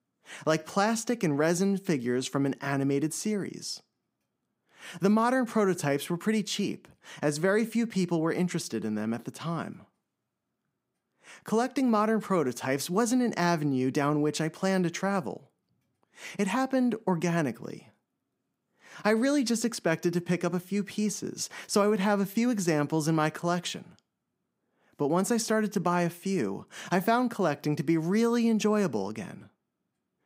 like plastic and resin figures from an animated series. The modern prototypes were pretty cheap, as very few people were interested in them at the time. Collecting modern prototypes wasn't an avenue down which I planned to travel. It happened organically. I really just expected to pick up a few pieces, so I would have a few examples in my collection. But once I started to buy a few, I found collecting to be really enjoyable again.